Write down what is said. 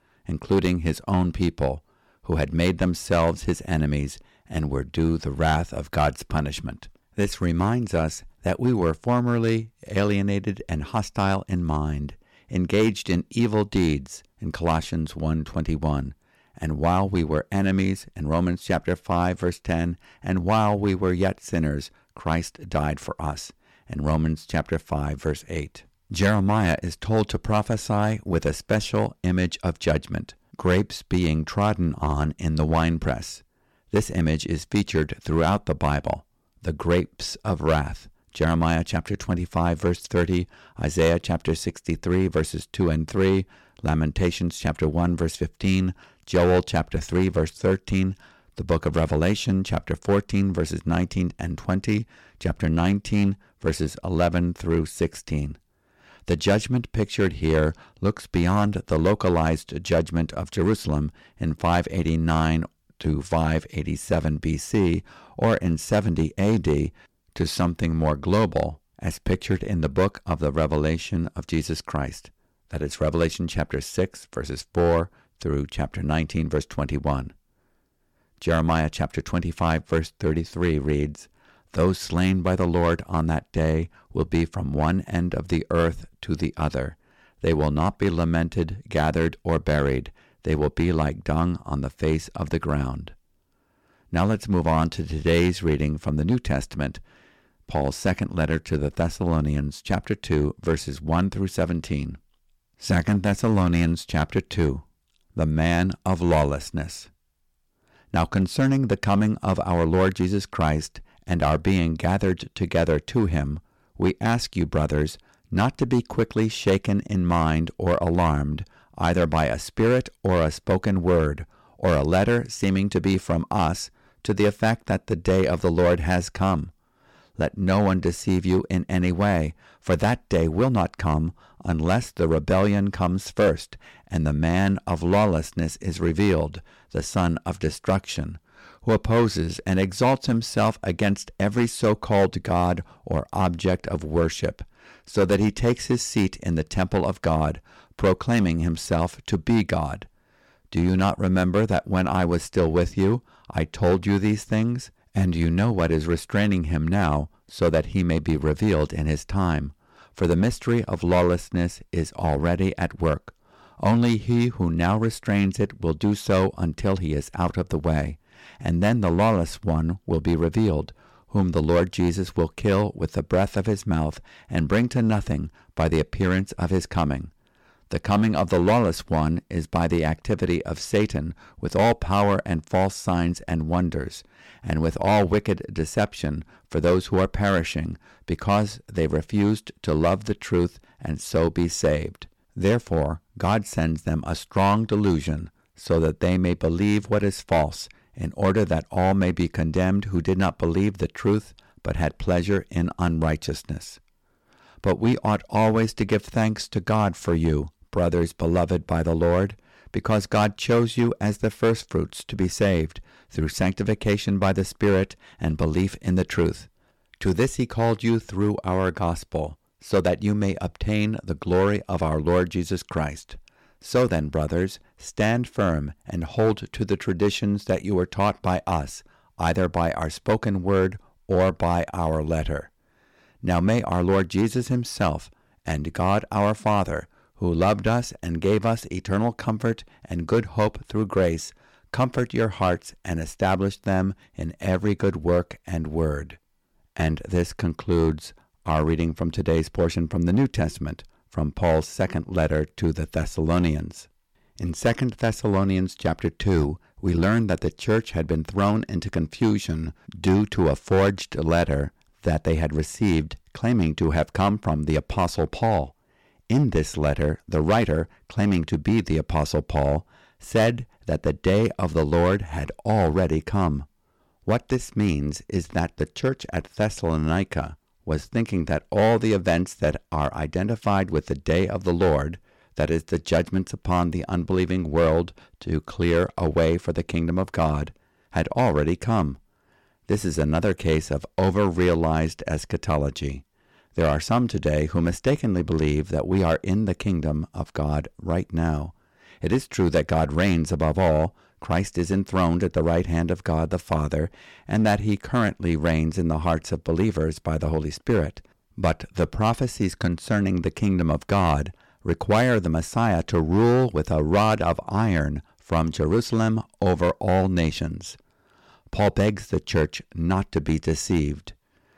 including his own people who had made themselves his enemies and were due the wrath of god's punishment this reminds us that we were formerly alienated and hostile in mind engaged in evil deeds in colossians 1:21 and while we were enemies in romans chapter 5 verse 10 and while we were yet sinners christ died for us in romans chapter 5 verse 8 Jeremiah is told to prophesy with a special image of judgment, grapes being trodden on in the winepress. This image is featured throughout the Bible, the grapes of wrath. Jeremiah chapter 25, verse 30, Isaiah chapter 63, verses 2 and 3, Lamentations chapter 1, verse 15, Joel chapter 3, verse 13, the book of Revelation, chapter 14, verses 19 and 20, chapter 19, verses 11 through 16. The judgment pictured here looks beyond the localized judgment of Jerusalem in 589 to 587 BC or in 70 AD to something more global as pictured in the book of the revelation of Jesus Christ that is revelation chapter 6 verses 4 through chapter 19 verse 21 Jeremiah chapter 25 verse 33 reads those slain by the Lord on that day will be from one end of the earth to the other. They will not be lamented, gathered, or buried, they will be like dung on the face of the ground. Now let's move on to today's reading from the New Testament Paul's second letter to the Thessalonians chapter two verses one through seventeen. Second Thessalonians chapter two The Man of Lawlessness. Now concerning the coming of our Lord Jesus Christ, and are being gathered together to him, we ask you, brothers, not to be quickly shaken in mind or alarmed, either by a spirit or a spoken word, or a letter seeming to be from us, to the effect that the day of the Lord has come. Let no one deceive you in any way, for that day will not come, unless the rebellion comes first, and the man of lawlessness is revealed, the son of destruction. Opposes and exalts himself against every so called God or object of worship, so that he takes his seat in the temple of God, proclaiming himself to be God. Do you not remember that when I was still with you, I told you these things? And you know what is restraining him now, so that he may be revealed in his time. For the mystery of lawlessness is already at work. Only he who now restrains it will do so until he is out of the way. And then the Lawless One will be revealed, whom the Lord Jesus will kill with the breath of his mouth, and bring to nothing by the appearance of his coming. The coming of the Lawless One is by the activity of Satan with all power and false signs and wonders, and with all wicked deception for those who are perishing, because they refused to love the truth and so be saved. Therefore God sends them a strong delusion, so that they may believe what is false in order that all may be condemned who did not believe the truth but had pleasure in unrighteousness but we ought always to give thanks to god for you brothers beloved by the lord because god chose you as the firstfruits to be saved through sanctification by the spirit and belief in the truth. to this he called you through our gospel so that you may obtain the glory of our lord jesus christ so then brothers. Stand firm and hold to the traditions that you were taught by us, either by our spoken word or by our letter. Now may our Lord Jesus Himself and God our Father, who loved us and gave us eternal comfort and good hope through grace, comfort your hearts and establish them in every good work and word. And this concludes our reading from today's portion from the New Testament from Paul's second letter to the Thessalonians. In Second Thessalonians chapter two, we learn that the church had been thrown into confusion due to a forged letter that they had received, claiming to have come from the apostle Paul. In this letter, the writer, claiming to be the apostle Paul, said that the day of the Lord had already come. What this means is that the church at Thessalonica was thinking that all the events that are identified with the day of the Lord. That is the judgments upon the unbelieving world to clear a way for the kingdom of God had already come. This is another case of overrealized eschatology. There are some today who mistakenly believe that we are in the kingdom of God right now. It is true that God reigns above all; Christ is enthroned at the right hand of God the Father, and that He currently reigns in the hearts of believers by the Holy Spirit. But the prophecies concerning the kingdom of God. Require the Messiah to rule with a rod of iron from Jerusalem over all nations. Paul begs the church not to be deceived.